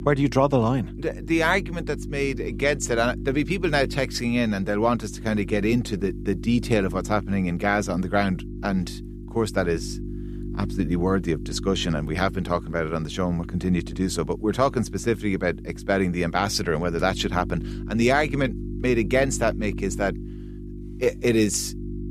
Where do you draw the line? The, the argument that's made against it, and there'll be people now texting in, and they'll want us to kind of get into the the detail of what's happening in Gaza on the ground. And of course, that is absolutely worthy of discussion. And we have been talking about it on the show, and we'll continue to do so. But we're talking specifically about expelling the ambassador and whether that should happen. And the argument made against that make is that. It is